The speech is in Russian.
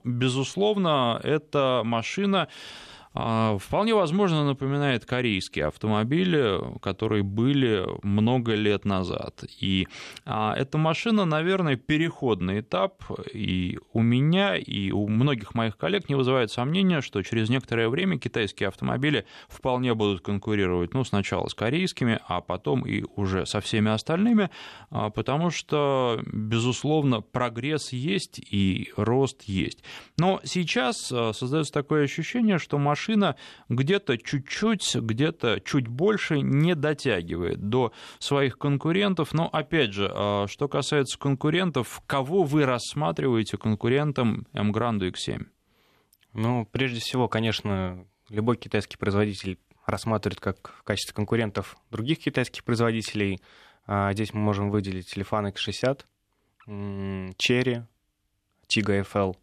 безусловно, эта машина, Вполне возможно, напоминает корейские автомобили, которые были много лет назад. И эта машина, наверное, переходный этап. И у меня, и у многих моих коллег не вызывает сомнения, что через некоторое время китайские автомобили вполне будут конкурировать. Ну, сначала с корейскими, а потом и уже со всеми остальными. Потому что, безусловно, прогресс есть и рост есть. Но сейчас создается такое ощущение, что машина где-то чуть-чуть, где-то чуть больше не дотягивает до своих конкурентов. Но, опять же, что касается конкурентов, кого вы рассматриваете конкурентом M-Grand X7? Ну, прежде всего, конечно, любой китайский производитель рассматривает как в качестве конкурентов других китайских производителей. Здесь мы можем выделить телефон X60, Cherry, Tiga FL,